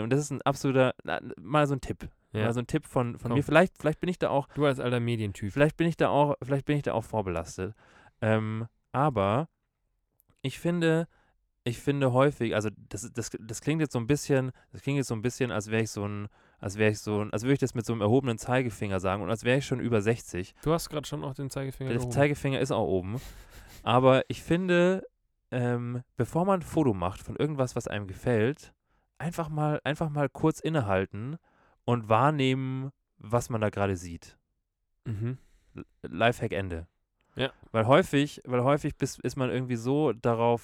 und das ist ein absoluter na, mal so ein Tipp, ja. mal so ein Tipp von, von mir. Vielleicht, vielleicht bin ich da auch. Du als alter Medientyp. Vielleicht bin ich da auch. Vielleicht bin ich da auch vorbelastet. Ähm, aber ich finde, ich finde häufig, also das, das, das klingt jetzt so ein bisschen, das klingt jetzt so ein bisschen, als wäre ich so ein, als wäre ich so ein, als würde ich das mit so einem erhobenen Zeigefinger sagen und als wäre ich schon über 60. Du hast gerade schon noch den Zeigefinger. Der oben. Zeigefinger ist auch oben aber ich finde, ähm, bevor man ein Foto macht von irgendwas, was einem gefällt, einfach mal einfach mal kurz innehalten und wahrnehmen, was man da gerade sieht. Mhm. Lifehack Ende. Ja. Weil häufig, weil häufig bis, ist man irgendwie so